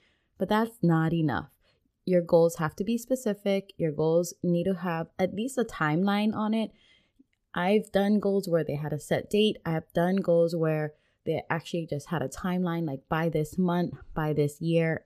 but that's not enough your goals have to be specific your goals need to have at least a timeline on it i've done goals where they had a set date i've done goals where they actually just had a timeline like by this month, by this year,